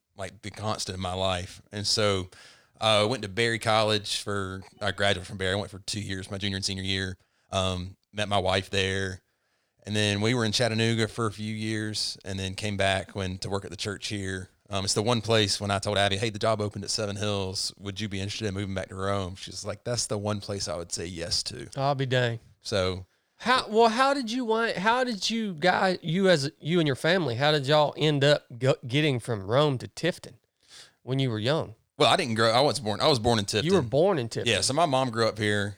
like the constant in my life. And so, I uh, went to Barry College for—I graduated from Barry. I went for two years, my junior and senior year. Um, met my wife there. And then we were in Chattanooga for a few years, and then came back when to work at the church here. Um, it's the one place when I told Abby, "Hey, the job opened at Seven Hills. Would you be interested in moving back to Rome?" She's like, "That's the one place I would say yes to." I'll be dang. So how well? How did you want? How did you guy you as a, you and your family? How did y'all end up go, getting from Rome to Tifton when you were young? Well, I didn't grow. I was born. I was born in Tifton. You were born in Tifton. Yeah. So my mom grew up here.